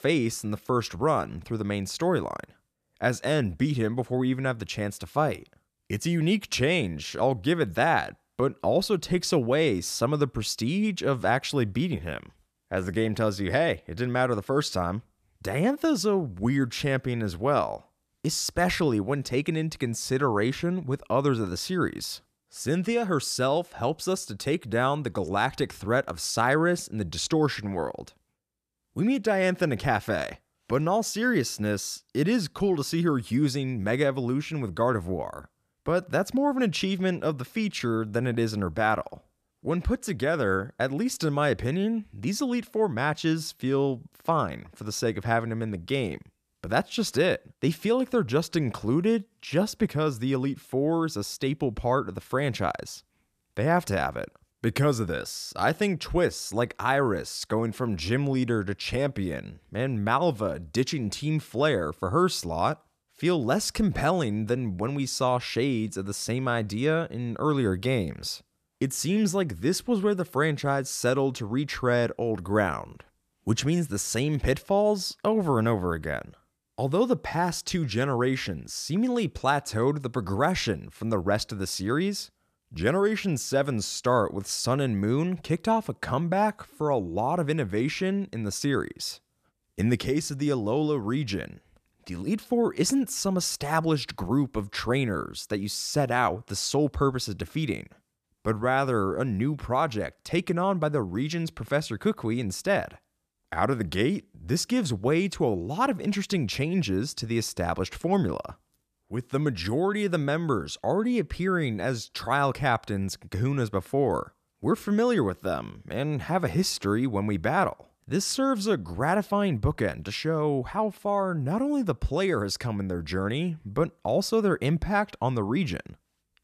face in the first run through the main storyline as n beat him before we even have the chance to fight it's a unique change i'll give it that but also takes away some of the prestige of actually beating him. As the game tells you, hey, it didn't matter the first time. Diantha's a weird champion as well, especially when taken into consideration with others of the series. Cynthia herself helps us to take down the galactic threat of Cyrus in the distortion world. We meet Diantha in a cafe, but in all seriousness, it is cool to see her using Mega Evolution with Gardevoir. But that's more of an achievement of the feature than it is in her battle. When put together, at least in my opinion, these Elite Four matches feel fine for the sake of having them in the game. But that's just it. They feel like they're just included just because the Elite Four is a staple part of the franchise. They have to have it. Because of this, I think twists like Iris going from gym leader to champion and Malva ditching Team Flair for her slot. Feel less compelling than when we saw shades of the same idea in earlier games. It seems like this was where the franchise settled to retread old ground, which means the same pitfalls over and over again. Although the past two generations seemingly plateaued the progression from the rest of the series, Generation 7's start with Sun and Moon kicked off a comeback for a lot of innovation in the series. In the case of the Alola region, the Elite 4 isn't some established group of trainers that you set out the sole purpose of defeating, but rather a new project taken on by the region's Professor Kukui instead. Out of the gate, this gives way to a lot of interesting changes to the established formula. With the majority of the members already appearing as trial captains, Kahunas before, we're familiar with them and have a history when we battle. This serves a gratifying bookend to show how far not only the player has come in their journey, but also their impact on the region.